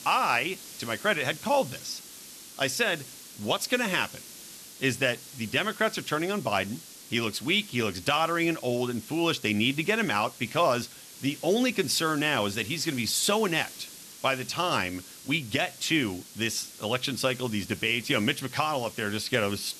i, to my credit, had called this. i said, what's going to happen? Is that the Democrats are turning on Biden? He looks weak. He looks doddering and old and foolish. They need to get him out because the only concern now is that he's going to be so inept by the time we get to this election cycle, these debates. You know, Mitch McConnell up there just get you